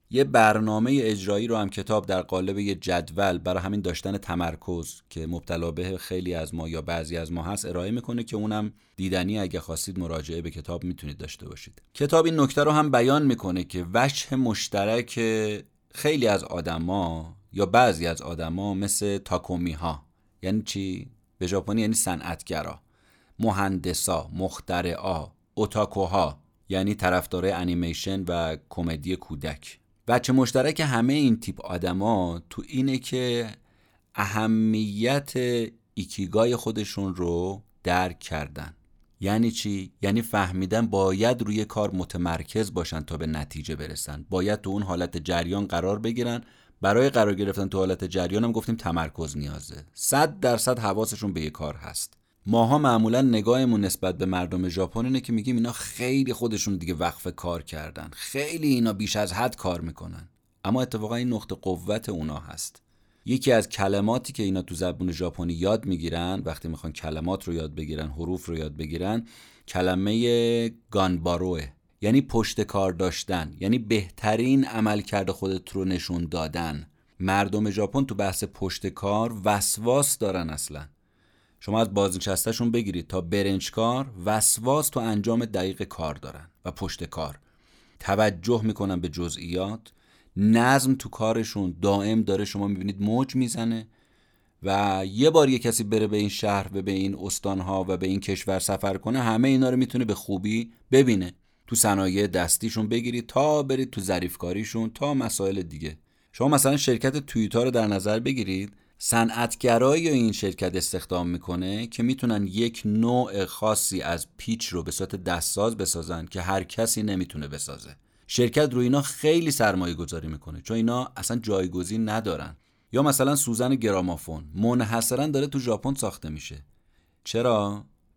یه برنامه اجرایی رو هم کتاب در قالب یه جدول برای همین داشتن تمرکز که مبتلا به خیلی از ما یا بعضی از ما هست ارائه میکنه که اونم دیدنی اگه خواستید مراجعه به کتاب میتونید داشته باشید کتاب این نکته رو هم بیان میکنه که وجه مشترک خیلی از آدما یا بعضی از آدما مثل تاکومی ها یعنی چی به ژاپنی یعنی صنعتگرا مهندسا مخترعا اوتاکوها یعنی طرفدار انیمیشن و کمدی کودک و چه مشترک همه این تیپ آدما تو اینه که اهمیت ایکیگای خودشون رو درک کردن یعنی چی یعنی فهمیدن باید روی کار متمرکز باشن تا به نتیجه برسن باید تو اون حالت جریان قرار بگیرن برای قرار گرفتن تو حالت جریان هم گفتیم تمرکز نیازه صد درصد حواسشون به یه کار هست ماها معمولا نگاهمون نسبت به مردم ژاپن اینه که میگیم اینا خیلی خودشون دیگه وقف کار کردن خیلی اینا بیش از حد کار میکنن اما اتفاقا این نقطه قوت اونا هست یکی از کلماتی که اینا تو زبون ژاپنی یاد میگیرن وقتی میخوان کلمات رو یاد بگیرن حروف رو یاد بگیرن کلمه گانباروه. یعنی پشت کار داشتن یعنی بهترین عمل کرده خودت رو نشون دادن مردم ژاپن تو بحث پشت کار وسواس دارن اصلا شما از بازنشستهشون بگیرید تا برنج کار وسواس تو انجام دقیق کار دارن و پشت کار توجه میکنن به جزئیات نظم تو کارشون دائم داره شما میبینید موج میزنه و یه بار یه کسی بره به این شهر و به این استانها و به این کشور سفر کنه همه اینا رو میتونه به خوبی ببینه تو صنایع دستیشون بگیرید تا برید تو ظریفکاریشون تا مسائل دیگه شما مثلا شرکت تویتا رو در نظر بگیرید صنعتگرایی این شرکت استخدام میکنه که میتونن یک نوع خاصی از پیچ رو به صورت دستساز بسازن که هر کسی نمیتونه بسازه شرکت رو اینا خیلی سرمایه گذاری میکنه چون اینا اصلا جایگزین ندارن یا مثلا سوزن گرامافون منحصرا داره تو ژاپن ساخته میشه چرا